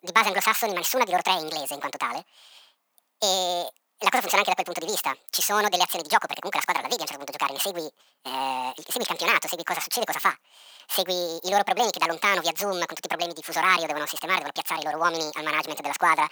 di base anglosassoni, ma nessuna di loro tre è inglese in quanto tale. E la cosa funziona anche da quel punto di vista. Ci sono delle azioni di gioco, perché comunque la squadra la vedi a un certo punto giocare, ne segui. Eh, segui il campionato, segui cosa succede, cosa fa, segui i loro problemi che da lontano via zoom con tutti i problemi di fuso orario devono sistemare, devono piazzare i loro uomini al management della squadra,